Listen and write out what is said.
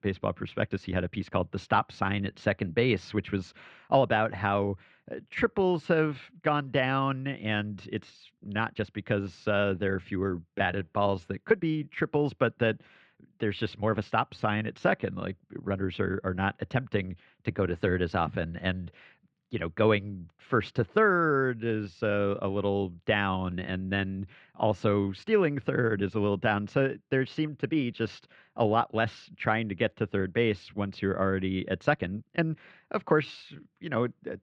Baseball Prospectus. He had a piece called The Stop Sign at Second Base, which was all about how triples have gone down. And it's not just because uh, there are fewer batted balls that could be triples, but that there's just more of a stop sign at second. Like runners are, are not attempting to go to third as often. And you know, going first to third is uh, a little down, and then also stealing third is a little down. So there seemed to be just a lot less trying to get to third base once you're already at second. And of course, you know,